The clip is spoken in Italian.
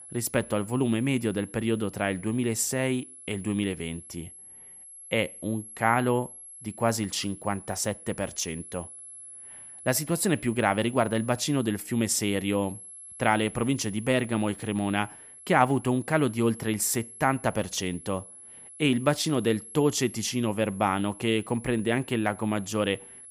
rispetto al volume medio del periodo tra il 2006 e il 2020. È un calo di quasi il 57%. La situazione più grave riguarda il bacino del fiume Serio, tra le province di Bergamo e Cremona, che ha avuto un calo di oltre il 70%, e il bacino del Toce Ticino Verbano, che comprende anche il Lago Maggiore,